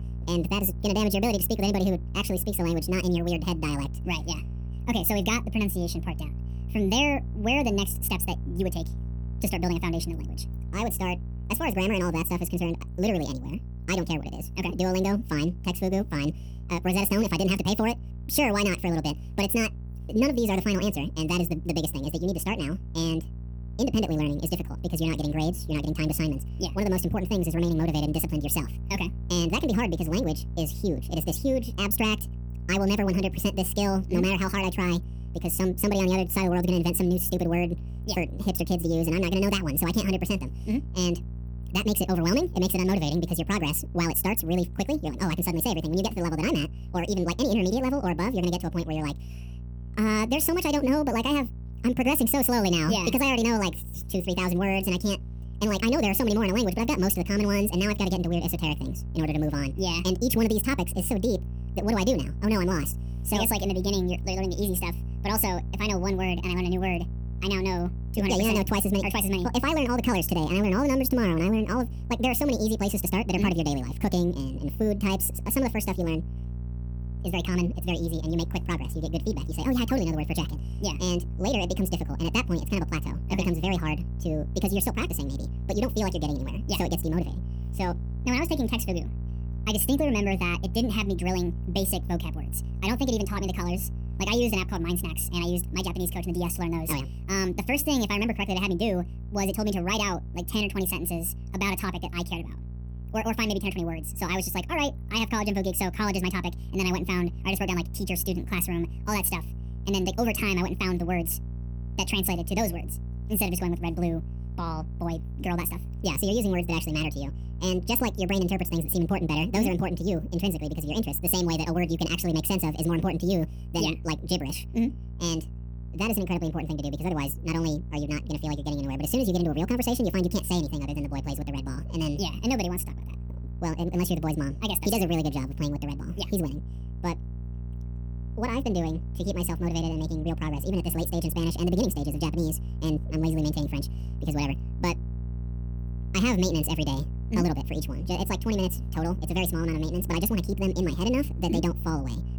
And that is going to damage your ability to speak with anybody who Actually, speaks the language, not in your weird head dialect. Right, yeah. Okay, so we've got the pronunciation part down. From there, where are the next steps that you would take to start building a foundation in language? I would start, as far as grammar and all of that stuff is concerned, literally anywhere. I don't care what it is. Okay. Duolingo, fine. Text Fugu, fine. Uh, Rosetta Stone, if I didn't have to pay for it, sure, why not for a little bit? But it's not. None of these are the final answer and that is the the biggest thing is that you need to start now and independently learning is difficult because you're not getting grades, you're not getting timed assignments. Yeah. One of the most important things is remaining motivated and disciplined yourself. Okay. And that can be hard because language is huge. It is this huge abstract I will never 100% this skill mm-hmm. no matter how hard I try because some somebody on the other side of the world is going to invent some new stupid word yeah. For hipster kids to use, and I'm not going to know that one, so I can't 100% them. Mm-hmm. And that makes it overwhelming. It makes it unmotivating because your progress, while it starts really quickly, you're like, oh, I can suddenly say everything. When you get to the level that I'm at, or even like any intermediate level or above, you're going to get to a point where you're like, uh, there's so much I don't know, but like I have, I'm progressing so slowly now yeah. because I already know like two, 3,000 words, and I can't and like i know there are so many more in a language but i've got most of the common ones and now i've got to get into weird esoteric things in order to move on yeah and each one of these topics is so deep that what do i do now oh no i'm lost so i guess like in the beginning you're, you're learning the easy stuff but also if i know one word and i learn a new word i now know 200 yeah you now know twice as many or twice as many well if i learn all the colors today and i learn all the numbers tomorrow and i learn all of like, there are so many easy places to start that are mm-hmm. part of your daily life, cooking and and food types. Some of the first stuff you learn is very common. It's very easy, and you make quick progress. You get good feedback. You say, Oh, yeah, I totally know the word for jacket. Yeah. And later it becomes difficult. And at that point, it's kind of a plateau. Okay. It becomes very hard to because you're still practicing, maybe, but you don't feel like you're getting anywhere. Yeah. So it gets demotivating. So now when I was taking Tex Fugu, I distinctly remember that it didn't have me drilling basic vocab words. I don't think it even taught me the colors. Like I used an app called Mind Snacks, and I used my Japanese coach and the DS to learn those. Oh yeah. Um, the first thing, if I remember correctly, that it had me do was it told me to write out like ten or twenty sentences about a topic that I cared about, or or find maybe ten or twenty words. So I was just like, all right. I have college info geeks, so college is my topic, and then I went and found or I just wrote down like teacher, student, classroom, all that stuff. And then like over time, I went and found the words that translated to those words instead of just going with red, blue, ball, boy, girl, that stuff. Yeah, so you're using words that actually matter to you. And just like your brain interprets things that seem important better, those mm-hmm. are important to you intrinsically because of your interests. The same way that a word you can actually make sense of is more important to you than yeah. like gibberish. Mm-hmm. And that is an incredibly important thing to do because otherwise, not only are you not going to feel like you're getting anywhere, but as soon as you get into a real conversation, you find you can't say anything other than the boy plays with the red ball, and then yeah, and nobody wants to talk about that well in, unless you're the boy's mom i guess that's he does true. a really good job of playing with the red ball yeah he's winning but what i've been doing to keep myself motivated and making real progress even at this late stage in spanish and the beginning stages of japanese and i'm lazily maintaining french because whatever but i have maintenance every day Mm-hmm. A little bit for each one. It's like 20 minutes total. It's a very small amount of maintenance, but I just want to keep them in my head enough that mm-hmm. they don't fall away